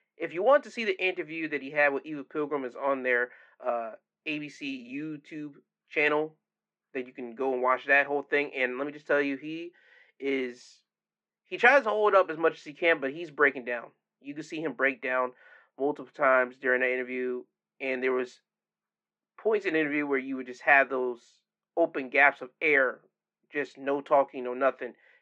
if you want to see the interview that he had with Eva Pilgrim is on their uh ABC YouTube channel that you can go and watch that whole thing and let me just tell you he is he tries to hold up as much as he can, but he's breaking down. You can see him break down multiple times during the interview. And there was points in the interview where you would just have those open gaps of air, just no talking, no nothing.